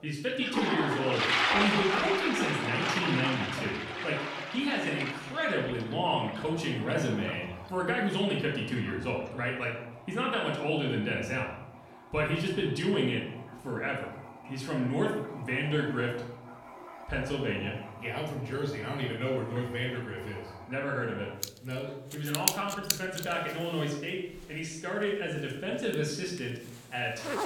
He's fifty-two years old, but he's been coaching since nineteen ninety-two. Like he has an incredibly long coaching resume for a guy who's only fifty-two years old, right? Like he's not that much older than Dennis Allen, but he's just been doing it forever. He's from North Vandergrift pennsylvania yeah i'm from jersey and i don't even know where north vandergriff is never heard of it no he was an all conference defensive back at illinois state and he started as a defensive assistant at